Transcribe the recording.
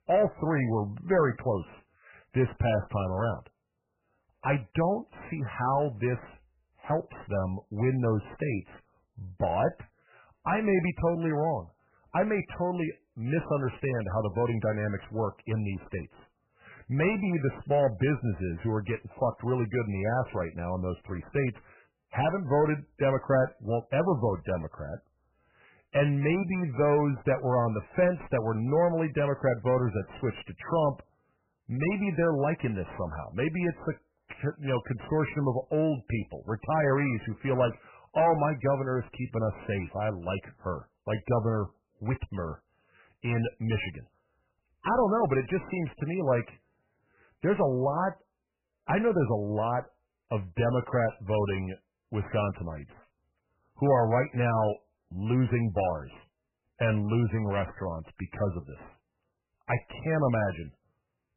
All three were very close this past time around. I don't see how this helps them win those states, but I may be totally wrong. I may totally misunderstand how the voting dynamics work in these states. Maybe the small businesses who are getting fucked really good in the ass right now in those three states haven't voted Democrat, won't ever vote Democrat. And maybe those that were on the fence that were normally Democrat voters that switched to Trump, maybe they're liking this somehow. Maybe it's a you know consortium of old people retirees who feel like oh my governor is keeping us safe i like her like governor whitmer in michigan i don't know but it just seems to me like there's a lot i know there's a lot of democrat voting wisconsinites who are right now losing bars and losing restaurants because of this i can't imagine